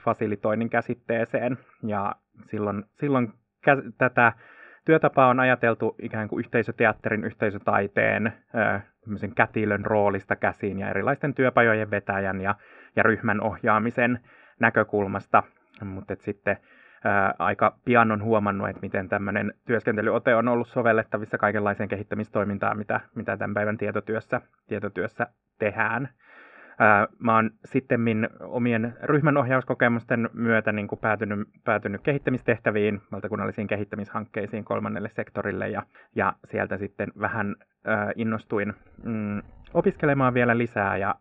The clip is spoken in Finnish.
fasilitoinnin käsitteeseen. Ja silloin, silloin tätä työtapaa on ajateltu ikään kuin yhteisöteatterin, yhteisötaiteen, kätilön roolista käsiin ja erilaisten työpajojen vetäjän ja, ja ryhmän ohjaamisen näkökulmasta. Mutta sitten... Ää, aika pian on huomannut, että miten tämmöinen työskentelyote on ollut sovellettavissa kaikenlaiseen kehittämistoimintaan, mitä, mitä tämän päivän tietotyössä, tietotyössä tehdään. Ää, mä sitten omien ryhmän ohjauskokemusten myötä niin kuin päätynyt, päätynyt kehittämistehtäviin valtakunnallisiin kehittämishankkeisiin kolmannelle sektorille ja, ja sieltä sitten vähän ää, innostuin mm, opiskelemaan vielä lisää ja,